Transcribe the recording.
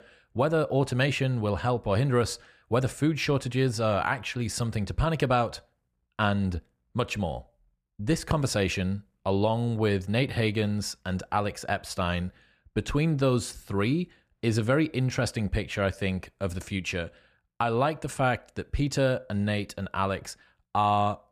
whether automation will help or hinder us, whether food shortages are actually something to panic about, and much more. This conversation, along with Nate Hagens and Alex Epstein, between those three, is a very interesting picture, I think, of the future. I like the fact that Peter and Nate and Alex are